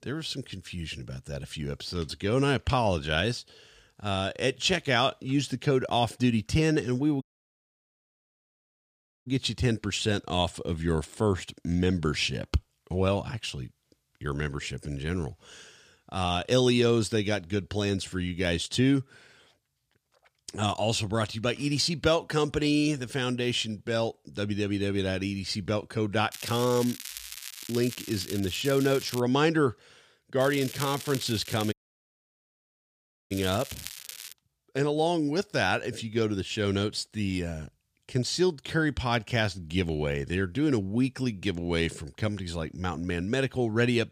There was some confusion about that a few episodes ago, and I apologize. Uh, at checkout, use the code off duty10, and we will get you 10% off of your first membership. Well, actually, your membership in general. Uh Elios they got good plans for you guys too. Uh also brought to you by EDC Belt Company, the Foundation Belt, www.edcbeltco.com. Link is in the show notes. A reminder Guardian Conference is coming up. And along with that, if you go to the show notes, the uh Concealed Carry Podcast giveaway. They're doing a weekly giveaway from companies like Mountain Man Medical, Ready